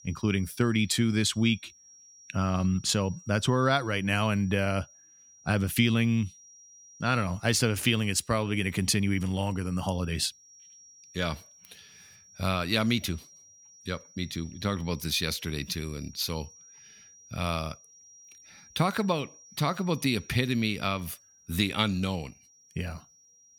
Including 32 this week. Um, so that's where we're at right now. And uh, I have a feeling, I don't know, I just have a feeling it's probably going to continue even longer than the holidays. Yeah. Uh, yeah, me too. Yep, me too. We talked about this yesterday too. And so uh, talk, about, talk about the epitome of the unknown.